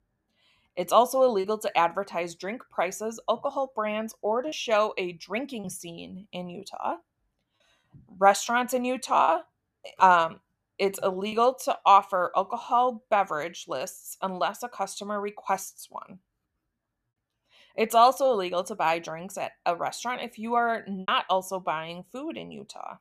it's also illegal to advertise drink prices alcohol brands or to show a drinking scene in utah restaurants in utah um, it's illegal to offer alcohol beverage lists unless a customer requests one it's also illegal to buy drinks at a restaurant if you are not also buying food in utah